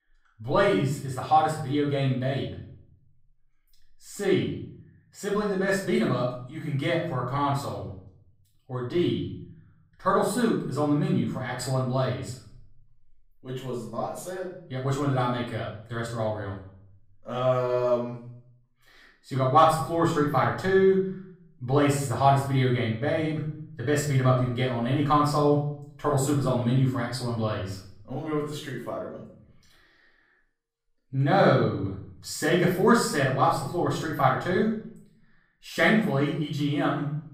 Blaze is the hottest video game babe. C. Simply the best beat em up you can get for a console. Or D. Turtle soup is on the menu for Axel and Blaze. Which was not said? Yeah, which one did I make up? The rest are all real. Um So you got Wops the floor with Street Fighter 2. Blaze is the hottest video game babe. The best beat em up you can get on any console. Turtle soup is on the menu for Axel and Blaze. I'm going to go with the Street Fighter one. No. Sega Force said it wipes the floor with Street Fighter 2. Shamefully, EGM,